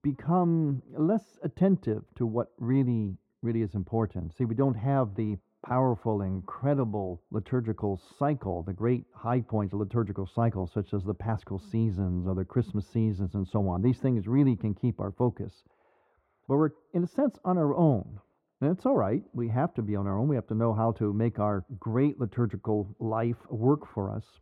become less attentive to what really, really is important. See, we don't have the Powerful, incredible liturgical cycle, the great high points of liturgical cycle, such as the Paschal seasons or the Christmas seasons and so on. These things really can keep our focus. But we're, in a sense, on our own. And it's all right. We have to be on our own. We have to know how to make our great liturgical life work for us.